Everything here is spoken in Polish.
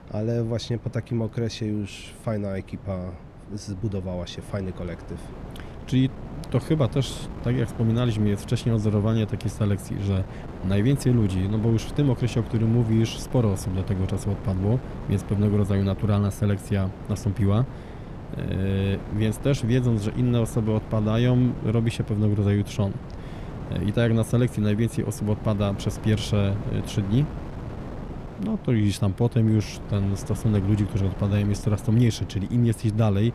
ale właśnie po takim okresie już fajna ekipa zbudowała się, fajny kolektyw. Czyli to chyba też, tak jak wspominaliśmy, jest wcześniej obserwowanie takiej selekcji, że najwięcej ludzi, no bo już w tym okresie, o którym mówisz, sporo osób do tego czasu odpadło, więc pewnego rodzaju naturalna selekcja nastąpiła, więc też wiedząc, że inne osoby odpadają, robi się pewnego rodzaju trzon. I tak jak na selekcji najwięcej osób odpada przez pierwsze trzy dni, no to gdzieś tam potem już ten stosunek ludzi, którzy odpadają, jest coraz to mniejszy, czyli im jesteś dalej,